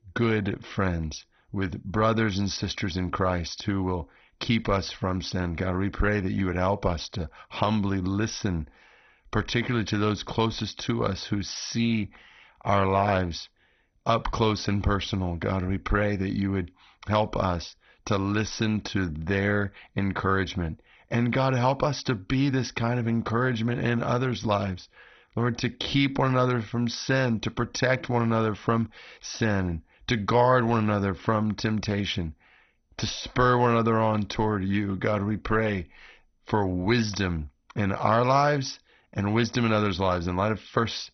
good friends with brothers and sisters in christ who will keep us from sin god we pray that you would help us to humbly listen Particularly to those closest to us who see our lives up close and personal. God, we pray that you would help us to listen to their encouragement. And God, help us to be this kind of encouragement in others' lives, Lord, to keep one another from sin, to protect one another from sin, to guard one another from temptation, to spur one another on toward you. God, we pray for wisdom in our lives. And wisdom in others' lives, in light of First